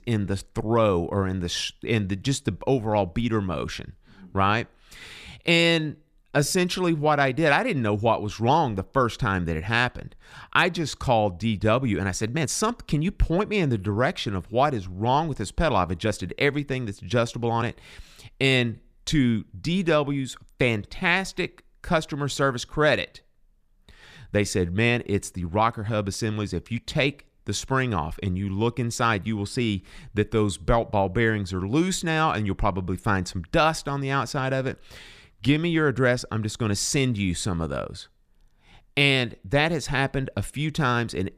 in the throw or in the in the just the overall beater motion right and Essentially, what I did, I didn't know what was wrong the first time that it happened. I just called DW and I said, Man, some, can you point me in the direction of what is wrong with this pedal? I've adjusted everything that's adjustable on it. And to DW's fantastic customer service credit, they said, Man, it's the rocker hub assemblies. If you take the spring off and you look inside, you will see that those belt ball bearings are loose now, and you'll probably find some dust on the outside of it. Give me your address, I'm just going to send you some of those. And that has happened a few times and